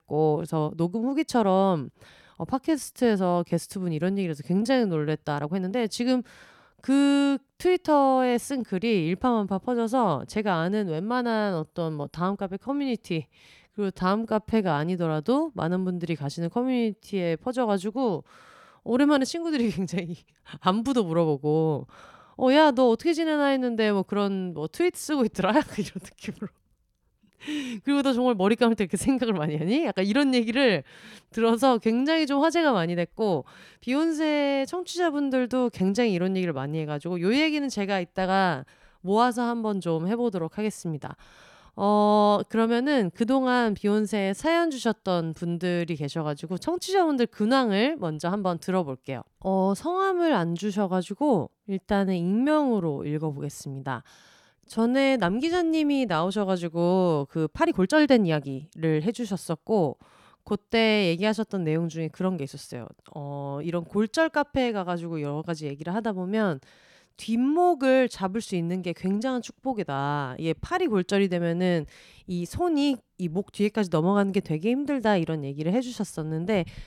그래서 녹음 후기처럼 어 팟캐스트에서 게스트 분 이런 얘기 해서 굉장히 놀랬다라고 했는데 지금 그 트위터에 쓴 글이 일파만파 퍼져서 제가 아는 웬만한 어떤 뭐 다음 카페 커뮤니티 그리고 다음 카페가 아니더라도 많은 분들이 가시는 커뮤니티에 퍼져가지고 오랜만에 친구들이 굉장히 안부도 물어보고. 어, 야, 너 어떻게 지내나 했는데 뭐 그런 뭐 트윗 쓰고 있더라 이런 느낌으로. 그리고 너 정말 머리 감을 때그 생각을 많이 하니? 약간 이런 얘기를 들어서 굉장히 좀 화제가 많이 됐고 비욘세 청취자분들도 굉장히 이런 얘기를 많이 해가지고 요 얘기는 제가 이따가 모아서 한번 좀 해보도록 하겠습니다. 어, 그러면은 그동안 비온세 사연 주셨던 분들이 계셔가지고, 청취자분들 근황을 먼저 한번 들어볼게요. 어, 성함을 안 주셔가지고, 일단은 익명으로 읽어보겠습니다. 전에 남기자님이 나오셔가지고, 그 팔이 골절된 이야기를 해주셨었고, 그때 얘기하셨던 내용 중에 그런 게 있었어요. 어, 이런 골절 카페에 가가지고 여러가지 얘기를 하다 보면, 뒷목을 잡을 수 있는 게 굉장한 축복이다. 예, 팔이 골절이 되면은 이 손이 이목 뒤에까지 넘어가는 게 되게 힘들다. 이런 얘기를 해 주셨었는데,